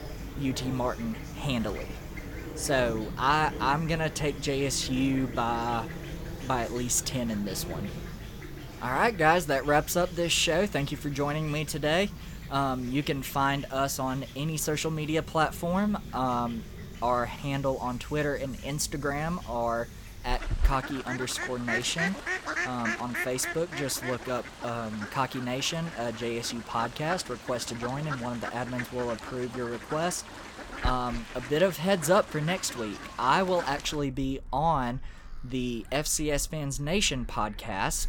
UT Martin handily so i i'm gonna take jsu by by at least 10 in this one all right guys that wraps up this show thank you for joining me today um, you can find us on any social media platform um, our handle on twitter and instagram are at cocky underscore nation um, on facebook just look up um, cocky nation a jsu podcast request to join and one of the admins will approve your request um, a bit of heads up for next week. I will actually be on the FCS Fans Nation podcast.